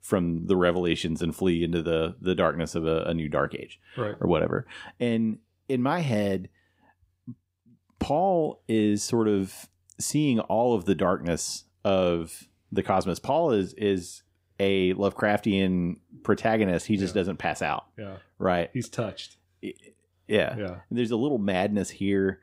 from the revelations and flee into the the darkness of a, a new dark age right. or whatever and in my head paul is sort of seeing all of the darkness of the cosmos paul is is a lovecraftian protagonist he just yeah. doesn't pass out yeah right he's touched it, it, yeah. yeah and there's a little madness here